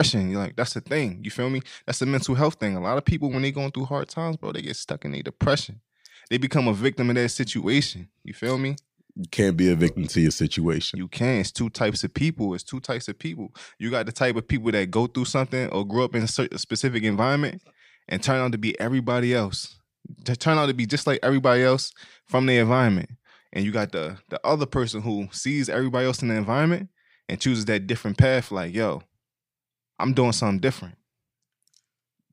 you're like that's the thing you feel me that's the mental health thing a lot of people when they going through hard times bro they get stuck in a depression they become a victim of that situation you feel me you can't be a victim to your situation you can it's two types of people it's two types of people you got the type of people that go through something or grew up in a, certain, a specific environment and turn out to be everybody else they turn out to be just like everybody else from the environment and you got the the other person who sees everybody else in the environment and chooses that different path, like, yo, I'm doing something different.